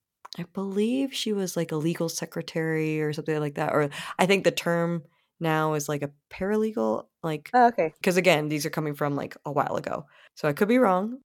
I believe she was like a legal secretary or something like that, or I think the term now is like a paralegal, like uh, okay, because again, these are coming from like a while ago, so I could be wrong.